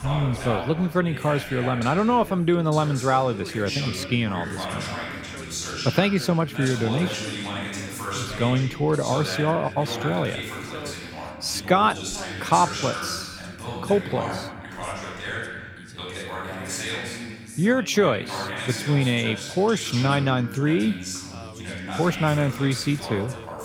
means both. Looking for any cars for your lemon. I don't know if I'm doing the lemons rally this year. I think I'm skiing all this winter. But thank you so much for your donation. It's going toward RCR Australia. Scott Coplets. Coplets. Your choice between a Porsche 993, Porsche 993 C2.